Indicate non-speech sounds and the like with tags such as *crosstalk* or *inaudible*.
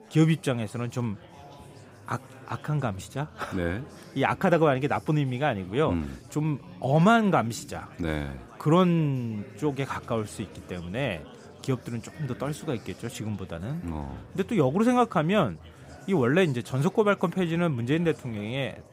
기업 입장에서는 좀 악악한 감시자. 네. *laughs* 이 악하다고 하는게 나쁜 의미가 아니고요. 음. 좀 엄한 감시자. 네. 그런 쪽에 가까울 수 있기 때문에. 기업들은 조금 더떨 수가 있겠죠 지금보다는. 어. 근데또 역으로 생각하면 이 원래 이제 전속고 발권 폐지는 문재인 대통령의